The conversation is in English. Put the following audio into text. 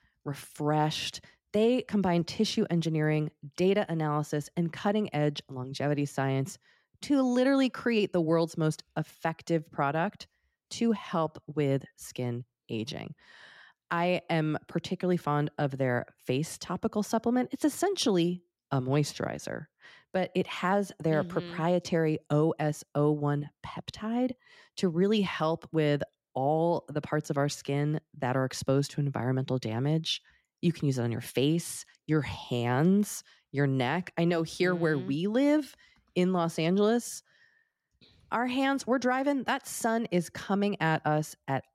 refreshed they combine tissue engineering, data analysis, and cutting edge longevity science to literally create the world's most effective product to help with skin aging. I am particularly fond of their face topical supplement. It's essentially a moisturizer, but it has their mm-hmm. proprietary OS01 peptide to really help with all the parts of our skin that are exposed to environmental damage. You can use it on your face, your hands, your neck. I know here mm-hmm. where we live in Los Angeles, our hands, we're driving. That sun is coming at us at